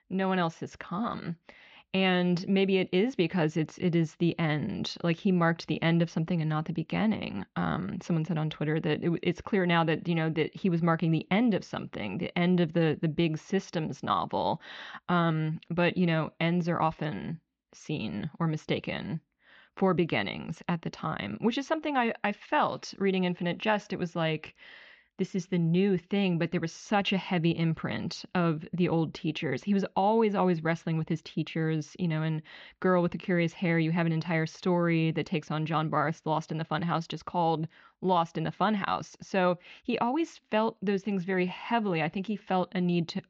no one else has come and maybe it is because it's it is the end like he marked the end of something and not the beginning um someone said on twitter that it, it's clear now that you know that he was marking the end of something the end of the the big systems novel um but you know ends are often seen or mistaken for beginnings at the time which is something i i felt reading infinite jest it was like this is the new thing, but there was such a heavy imprint of the old teachers. He was always, always wrestling with his teachers. You know, and girl with the curious hair. You have an entire story that takes on John Barth's "Lost in the Funhouse," just called "Lost in the Funhouse." So he always felt those things very heavily. I think he felt a need to